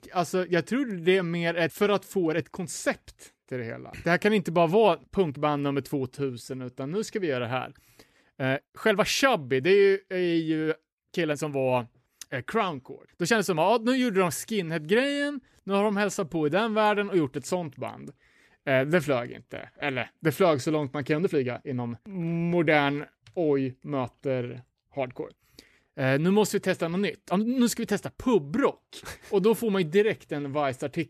alltså jag tror det är mer ett, för att få ett koncept. Det, hela. det här kan inte bara vara punkband nummer 2000, utan nu ska vi göra det här. Eh, själva Chubby, det är ju, är ju killen som var eh, Crown Court. Då kändes det som att ah, nu gjorde de skinhead-grejen nu har de hälsat på i den världen och gjort ett sånt band. Eh, det flög inte. Eller, det flög så långt man kunde flyga inom modern Oj möter hardcore. Nu måste vi testa något nytt. Ja, nu ska vi testa pubrock. Och då får man ju direkt en viceartikel.